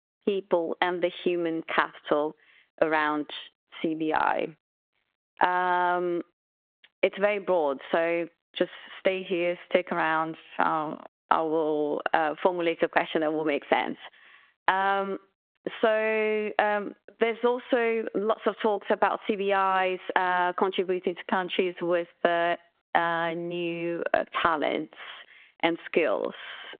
people and the human capital around CBI. Um, it's very broad. So, just stay here, stick around. I'll, I will uh, formulate a question that will make sense. Um, so, um, there's also lots of talks about CBIs, uh, contributing to countries with, uh, uh, new uh, talents and skills.